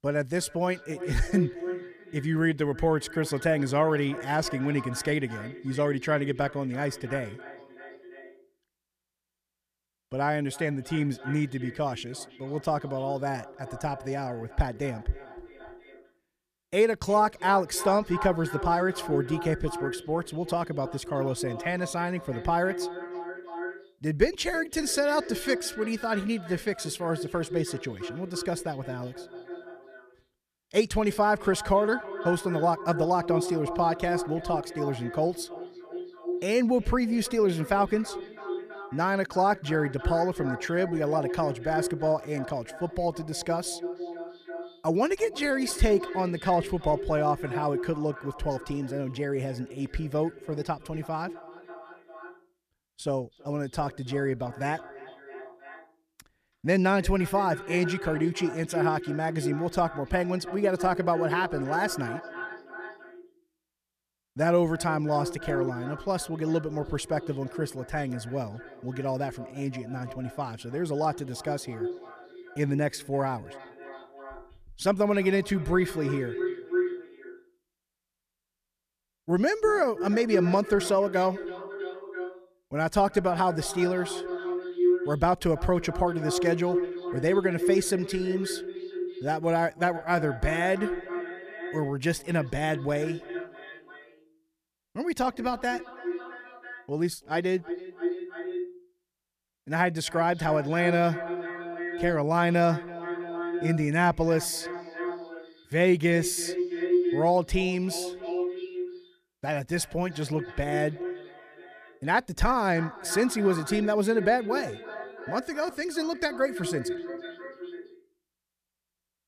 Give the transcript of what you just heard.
but at this point it, if you read the reports crystal tang is already asking when he can skate again he's already trying to get back on the ice today but I understand the teams need to be cautious. But we'll talk about all that at the top of the hour with Pat Damp. Eight o'clock, Alex Stump. He covers the Pirates for DK Pittsburgh Sports. We'll talk about this Carlos Santana signing for the Pirates. Did Ben Charrington set out to fix what he thought he needed to fix as far as the first base situation? We'll discuss that with Alex. Eight twenty-five, Chris Carter, host on the of the Locked On Steelers podcast. We'll talk Steelers and Colts, and we'll preview Steelers and Falcons. 9 o'clock jerry depaulo from the trib we got a lot of college basketball and college football to discuss i want to get jerry's take on the college football playoff and how it could look with 12 teams i know jerry has an ap vote for the top 25 so i want to talk to jerry about that and then 925 angie carducci inside hockey magazine we'll talk more penguins we got to talk about what happened last night that overtime loss to carolina plus we'll get a little bit more perspective on chris latang as well We'll get all that from Angie at 925. So there's a lot to discuss here in the next four hours. Something I want to get into briefly here. Remember uh, maybe a month or so ago when I talked about how the Steelers were about to approach a part of the schedule where they were going to face some teams that, would I, that were either bad or were just in a bad way? Remember we talked about that? Well, at least I did. And I had described how Atlanta, Carolina, Indianapolis, Vegas were all teams that at this point just looked bad. And at the time, Since he was a team that was in a bad way. A month ago, things didn't look that great for Cincy.